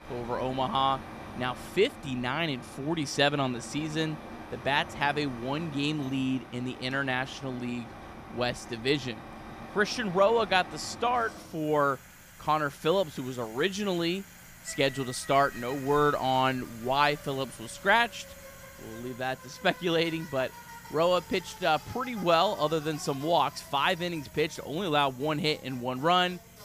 over Omaha, now 59 and 47 on the season. The Bats have a one game lead in the International League West Division. Christian Roa got the start for Connor Phillips, who was originally scheduled to start. No word on why Phillips was scratched. We'll leave that to speculating. But Roa pitched uh, pretty well, other than some walks. Five innings pitched, only allowed one hit and one run.